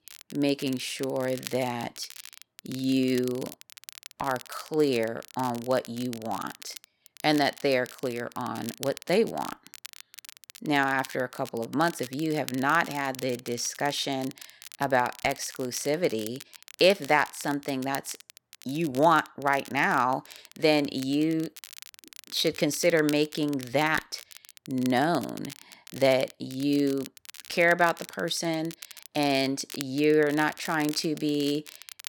making sure that you are clear on what you want and that they are clear on what they want. Now after a couple of months if you have not had the discussion about exclusivity, if that's something that's you want right now, then you should consider making that known that you care about the person and you're not trying to be